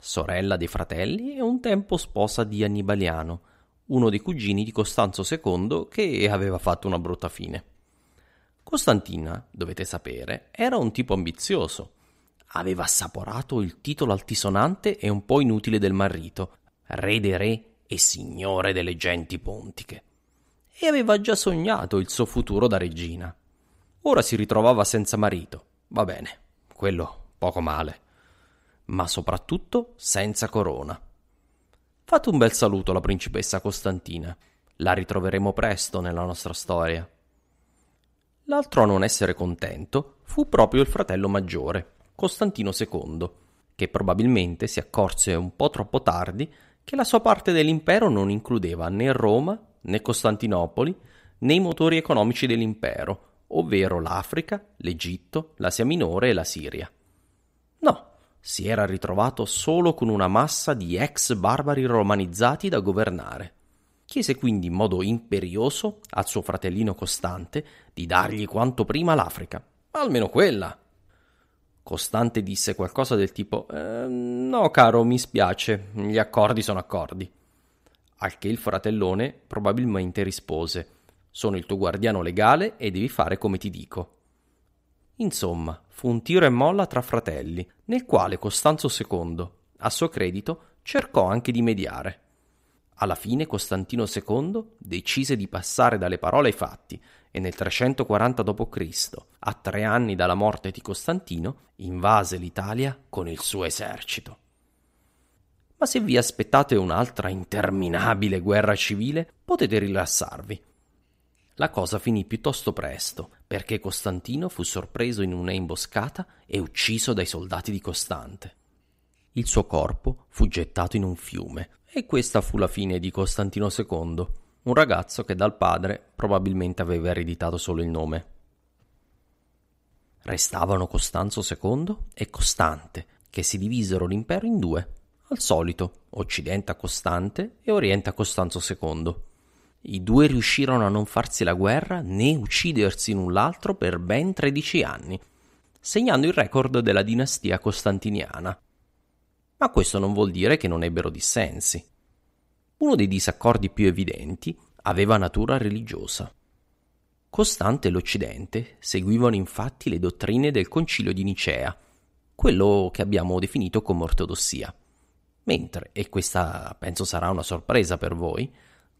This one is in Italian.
sorella dei fratelli e un tempo sposa di Annibaliano, uno dei cugini di Costanzo II che aveva fatto una brutta fine. Costantina, dovete sapere, era un tipo ambizioso, aveva assaporato il titolo altisonante e un po' inutile del marito, re dei re e signore delle genti pontiche. E aveva già sognato il suo futuro da regina. Ora si ritrovava senza marito, va bene, quello poco male, ma soprattutto senza corona. Fate un bel saluto alla principessa Costantina, la ritroveremo presto nella nostra storia. L'altro a non essere contento fu proprio il fratello maggiore, Costantino II, che probabilmente si accorse un po' troppo tardi che la sua parte dell'impero non includeva né Roma né né Costantinopoli, né i motori economici dell'impero, ovvero l'Africa, l'Egitto, l'Asia Minore e la Siria. No, si era ritrovato solo con una massa di ex barbari romanizzati da governare. Chiese quindi in modo imperioso al suo fratellino Costante di dargli quanto prima l'Africa. Almeno quella. Costante disse qualcosa del tipo ehm, No, caro, mi spiace. Gli accordi sono accordi. Al che il fratellone probabilmente rispose Sono il tuo guardiano legale e devi fare come ti dico. Insomma, fu un tiro e molla tra fratelli, nel quale Costanzo II, a suo credito, cercò anche di mediare. Alla fine Costantino II decise di passare dalle parole ai fatti e nel 340 d.C., a tre anni dalla morte di Costantino, invase l'Italia con il suo esercito. Ma se vi aspettate un'altra interminabile guerra civile, potete rilassarvi. La cosa finì piuttosto presto, perché Costantino fu sorpreso in una imboscata e ucciso dai soldati di Costante. Il suo corpo fu gettato in un fiume e questa fu la fine di Costantino II, un ragazzo che dal padre probabilmente aveva ereditato solo il nome. Restavano Costanzo II e Costante, che si divisero l'impero in due al solito, Occidente a Costante e Orienta Costanzo II. I due riuscirono a non farsi la guerra né uccidersi l'un l'altro per ben 13 anni, segnando il record della dinastia costantiniana. Ma questo non vuol dire che non ebbero dissensi. Uno dei disaccordi più evidenti aveva natura religiosa. Costante e l'Occidente seguivano infatti le dottrine del Concilio di Nicea, quello che abbiamo definito come ortodossia mentre e questa penso sarà una sorpresa per voi